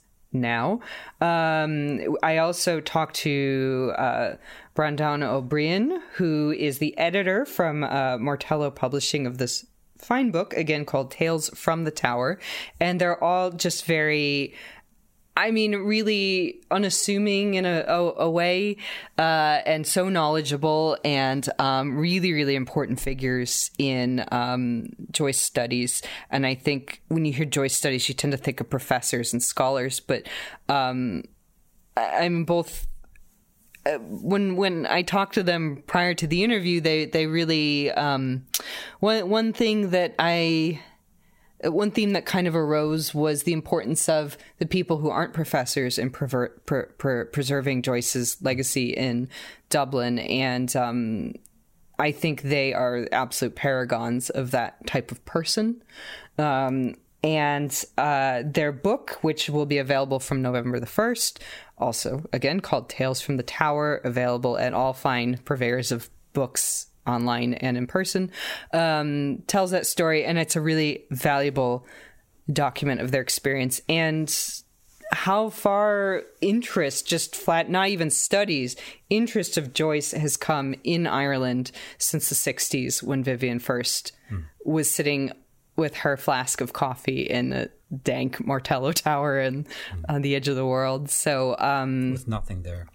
now. Um, I also talked to uh, Brandon O'Brien, who is the editor from uh, Mortello Publishing of this fine book, again called Tales from the Tower. And they're all just very, I mean, really unassuming in a, a, a way. Uh, and so knowledgeable and um, really, really important figures in um, Joyce studies. And I think when you hear Joyce studies, you tend to think of professors and scholars. but um, I- I'm both uh, when when I talked to them prior to the interview, they they really um, one, one thing that I one theme that kind of arose was the importance of, the people who aren't professors in perver- per- per- preserving joyce's legacy in dublin and um, i think they are absolute paragons of that type of person um, and uh, their book which will be available from november the 1st also again called tales from the tower available at all fine purveyors of books online and in person um, tells that story and it's a really valuable document of their experience and how far interest just flat not even studies, interest of Joyce has come in Ireland since the sixties when Vivian first mm. was sitting with her flask of coffee in a dank Martello Tower and mm. on the edge of the world. So um with nothing there.